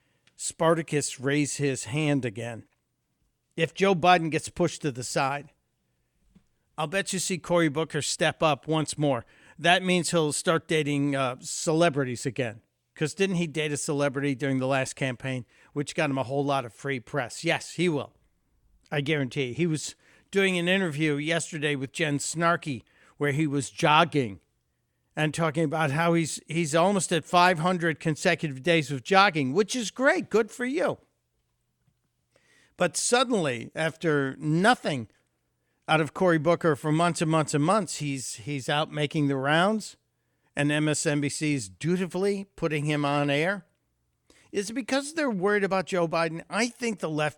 spartacus raise his hand again if joe biden gets pushed to the side i'll bet you see cory booker step up once more. that means he'll start dating uh, celebrities again because didn't he date a celebrity during the last campaign which got him a whole lot of free press yes he will i guarantee he was doing an interview yesterday with jen snarky where he was jogging. And talking about how he's he's almost at 500 consecutive days of jogging, which is great, good for you. But suddenly, after nothing, out of Cory Booker for months and months and months, he's he's out making the rounds, and MSNBC is dutifully putting him on air. Is it because they're worried about Joe Biden? I think the